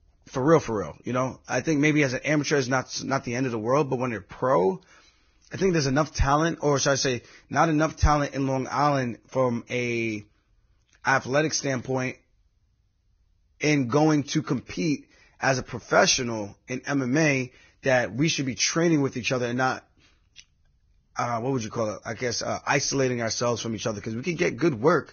for real for real you know i think maybe as an amateur it's not not the end of the world but when they are pro I think there's enough talent, or should I say, not enough talent in Long Island from a athletic standpoint in going to compete as a professional in MMA. That we should be training with each other and not, uh, what would you call it? I guess uh, isolating ourselves from each other because we can get good work